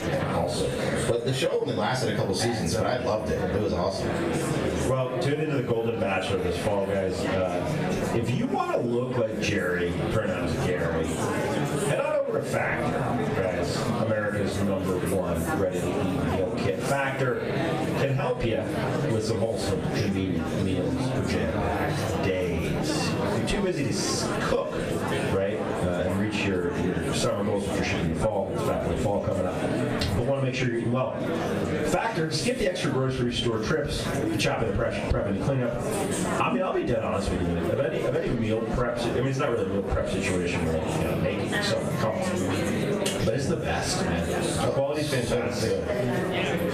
also. But the show only lasted a couple of seasons. Exactly. But I loved it. It was awesome. Well, tune into the Golden Bachelor this fall, guys. Uh... If you want to look like Jerry, pronounced Gary, head on over to Factor, guys. America's number one ready-to-eat meal kit. Factor can help you with some wholesome, convenient meals for jam-packed days. If you're too busy to cook, right, uh, and reach your, your summer goals, which you're shifting to fall. It's Fat Boy Fall coming up, mm-hmm. but want to make sure you're eating well. Factor skip the extra grocery store trips, the chopping, the pre- prep, and the cleanup. I mean I'll be dead honest with you man. Of any of any meal prep, I mean it's not really a meal prep situation where like you got to make it yourself it comes. But it's yeah. the best man. The oh, quality's fantastic. So good. Eat it.